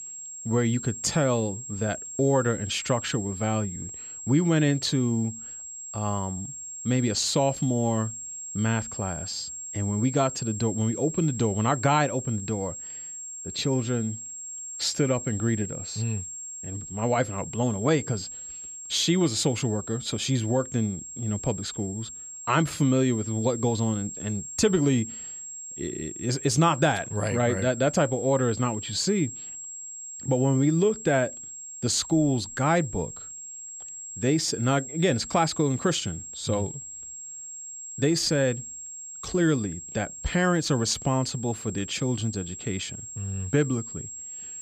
where you could tell that order and structure were valued. We went into um, maybe a sophomore math class, and when we got to the door, when we opened the door, when our guide opened the door, the children stood up and greeted us, mm. and my wife and I were blown away because she was a social worker, so she's worked in you know public schools. I'm familiar with what goes on, in, and typically. It's not that, right, right? right? That that type of order is not what you see. But when we looked at the school's guidebook, they said now again, it's classical and Christian. So mm-hmm. they said clearly that parents are responsible for their children's education, mm-hmm. biblically,